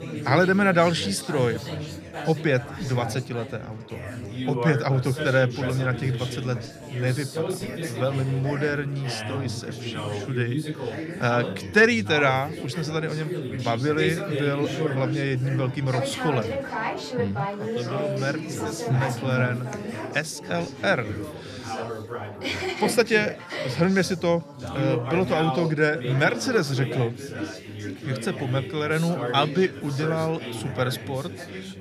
Ale jdeme na další stroj. Opět 20 leté auto. Opět auto, které podle mě na těch 20 let nevypadá Velmi moderní stroj se vším všudy, který teda, už jsme se tady o něm bavili, byl hlavně jedním velkým rozkolem. Mm. A to byl Mercedes mm. McLaren SLR. V podstatě, zhrňme si to, bylo to auto, kde Mercedes řekl, že chce po McLarenu, aby udělal supersport,